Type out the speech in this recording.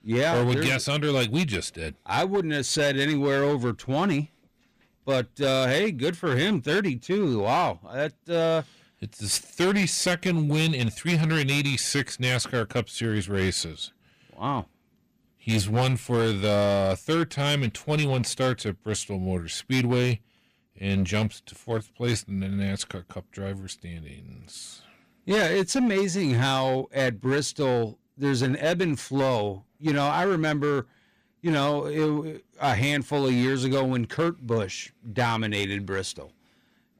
yeah or would there's... guess under like we just did i wouldn't have said anywhere over 20 but uh, hey good for him 32 wow that uh... It's his 32nd win in 386 NASCAR Cup Series races. Wow. He's won for the third time in 21 starts at Bristol Motor Speedway and jumps to fourth place in the NASCAR Cup driver standings. Yeah, it's amazing how at Bristol there's an ebb and flow. You know, I remember, you know, it, a handful of years ago when Kurt Busch dominated Bristol.